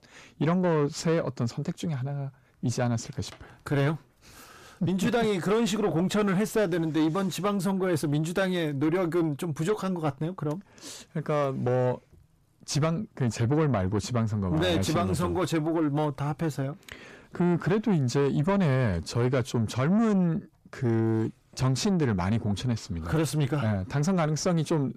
이런 것의 어떤 선택 중에 하나이지 않았을까 싶어요. 그래요? 민주당이 그런 식으로 공천을 했어야 되는데 이번 지방선거에서 민주당의 노력은 좀 부족한 것 같네요. 그럼? 그러니까 뭐 지방 재보궐 말고 지방선거 말하는 말고 네 지방선거 재보궐뭐다 합해서요. 그 그래도 이제 이번에 저희가 좀 젊은 그 정치인들을 많이 공천했습니다 그렇습니까 네, 당선 가능성이 좀